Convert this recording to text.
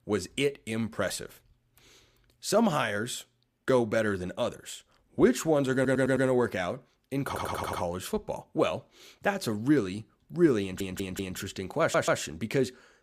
was it impressive. Some hires go better than others. Which ones are going to work out in college football? Well, that's a really, really interesting question because